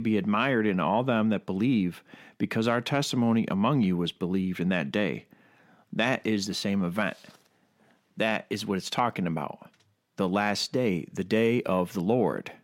be admired in all them that believe because our testimony among you was believed in that day that is the same event that is what it's talking about the last day, the day of the Lord,